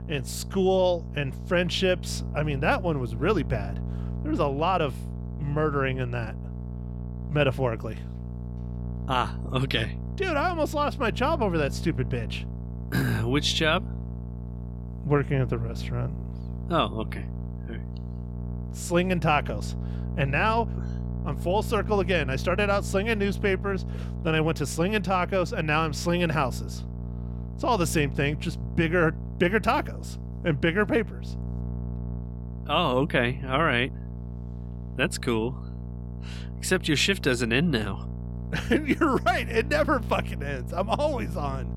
and school and friendships. I mean, that one was really bad. There was a lot of murdering in that, metaphorically. Ah, okay. Dude, I almost lost my job over that stupid bitch which job working at the restaurant oh okay all right. slinging tacos and now i'm full circle again i started out slinging newspapers then i went to slinging tacos and now i'm slinging houses it's all the same thing just bigger bigger tacos and bigger papers oh okay all right that's cool except your shift doesn't end now you're right it never fucking ends i'm always on